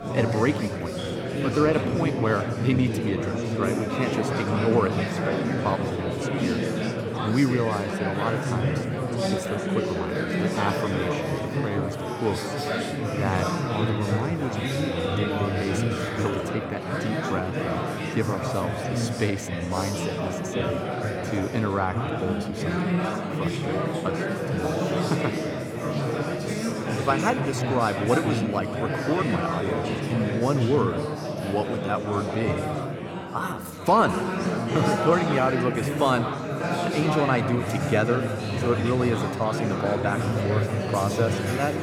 at a breaking point. But they're at a point where they need to be addressed, right? We can't just ignore it and expect that the problems are going to disappear. And we realize that a lot of times it's the quick reminders, the affirmations, the prayers, the quotes that are the reminders we need on a day to day basis to be able to take that deep breath and give ourselves the space and the mindset necessary to interact with those who sometimes frustrate us to no end. if I had to describe what it was like to record my audiobook in one word, what would that word be ah fun recording the audiobook is fun angel and i do it together so it really is a tossing the ball back and forth process and that